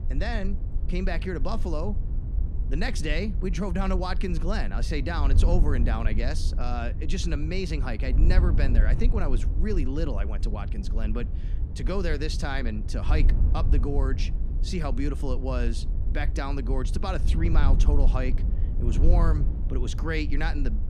and then came back here to Buffalo. The next day, we drove down to Watkins Glen. I say down, it's over and down, I guess. Uh, it's just an amazing hike. I'd never been there. I think when I was really little, I went to Watkins Glen, but to go there this time and to hike up the gorge, see how beautiful it was, back down the gorge, it's about a three mile total hike. It was warm, but it was great. You're not in the